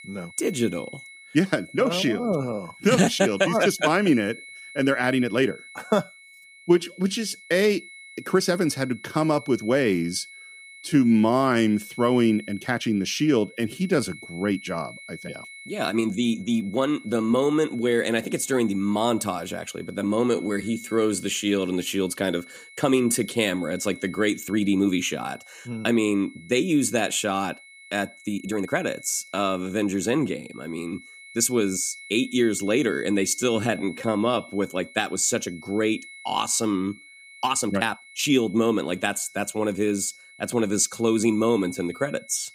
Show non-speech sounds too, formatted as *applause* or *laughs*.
No. Digital. Yeah. No oh. shield. No shield. He's *laughs* just miming it and they're adding it later *laughs* which which is a Chris Evans had to come up with ways to mime throwing and catching the shield and he does a great job i think yeah. yeah i mean the the one the moment where and i think it's during the montage actually but the moment where he throws the shield and the shield's kind of coming to camera it's like the great 3D movie shot mm-hmm. i mean they use that shot at the during the credits of avengers endgame i mean this was eight years later, and they still hadn't come up with like that was such a great, awesome, awesome right. cap shield moment. Like that's that's one of his that's one of his closing moments in the credits.